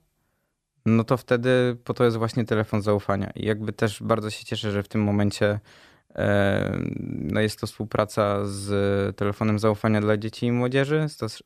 no to wtedy po to jest właśnie telefon zaufania. I jakby też bardzo się cieszę, że w tym momencie no jest to współpraca z telefonem zaufania dla dzieci i młodzieży